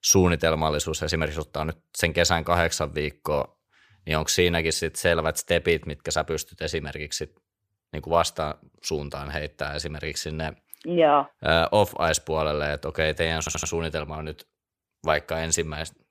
suunnitelmallisuus, esimerkiksi ottaa nyt sen kesän kahdeksan viikkoa, niin onko siinäkin sit selvät stepit, mitkä sä pystyt esimerkiksi niinku vasta suuntaan heittää esimerkiksi sinne Joo. Uh, off-ice-puolelle, että okei, teidän suunnitelma on nyt vaikka ensimmäiset,